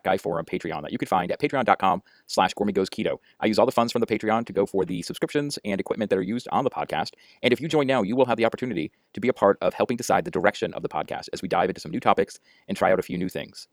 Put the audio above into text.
guy forum patreon that you can find at patreon.com slash keto i use all the funds from the patreon to go for the subscriptions and equipment that are used on the podcast and if you join now you will have the opportunity to be a part of helping decide the direction of the podcast as we dive into some new topics and try out a few new things